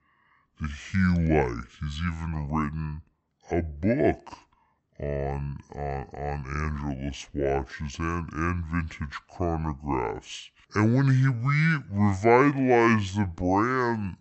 that he liked, he's even written a book. On, on Angelus watches and, and vintage chronographs. And when he re- revitalized the brand